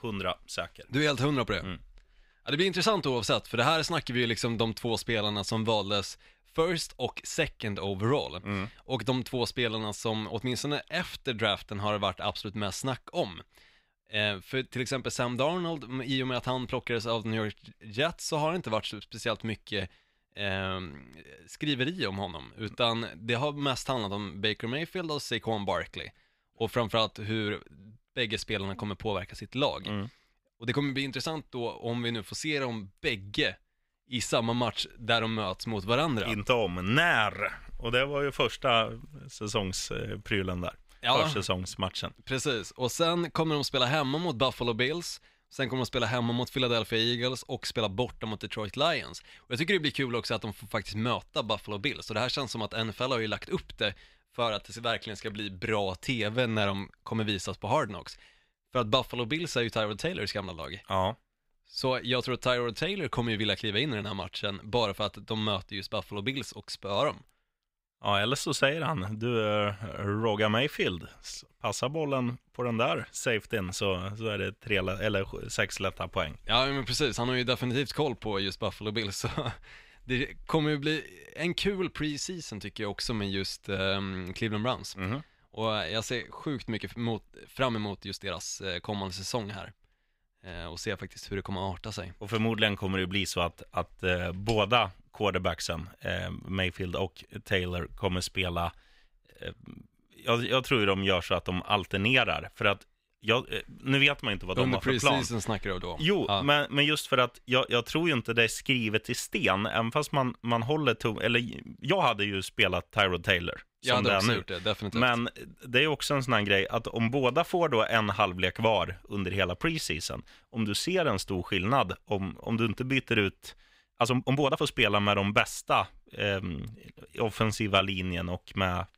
hundra säker. Du är helt hundra på det? Mm. Ja, det blir intressant oavsett, för det här snackar vi ju liksom de två spelarna som valdes first och second overall. Mm. Och de två spelarna som åtminstone efter draften har det varit absolut mest snack om. Eh, för till exempel Sam Darnold, i och med att han plockades av New York Jets, så har det inte varit så speciellt mycket eh, skriveri om honom. Utan det har mest handlat om Baker Mayfield och Saquon Barkley. Och framförallt hur bägge spelarna kommer påverka sitt lag. Mm. Och det kommer bli intressant då om vi nu får se dem bägge i samma match där de möts mot varandra Inte om, när! Och det var ju första säsongsprylen där, ja. säsongsmatchen. Precis, och sen kommer de spela hemma mot Buffalo Bills Sen kommer de spela hemma mot Philadelphia Eagles och spela borta mot Detroit Lions Och jag tycker det blir kul också att de får faktiskt möta Buffalo Bills Och det här känns som att NFL har ju lagt upp det för att det verkligen ska bli bra tv när de kommer visas på Hardnox för att Buffalo Bills är ju Tyrod Taylors gamla lag. Ja. Så jag tror att Tyrod Taylor kommer ju vilja kliva in i den här matchen bara för att de möter just Buffalo Bills och spör dem. Ja, eller så säger han, du, Roger Mayfield, passa bollen på den där, safe den så, så är det tre, eller sex lätta poäng. Ja, men precis, han har ju definitivt koll på just Buffalo Bills, så det kommer ju bli en kul preseason tycker jag också med just um, Cleveland Browns. Mm-hmm. Och Jag ser sjukt mycket fram emot just deras kommande säsong här och se faktiskt hur det kommer att arta sig. Och förmodligen kommer det bli så att, att båda quarterbacksen, Mayfield och Taylor, kommer spela... Jag, jag tror ju de gör så att de alternerar, för att jag, nu vet man inte vad de Under har för plan. Under preseason snackar du om Jo, ja. men, men just för att jag, jag tror ju inte det är skrivet i sten, Än fast man, man håller tom, Eller jag hade ju spelat Tyrod Taylor. Ja, det det, definitivt. Men det är också en sån här grej att om båda får då en halvlek var under hela preseason om du ser en stor skillnad, om, om du inte byter ut, alltså om, om båda får spela med de bästa eh, offensiva linjen och med eh,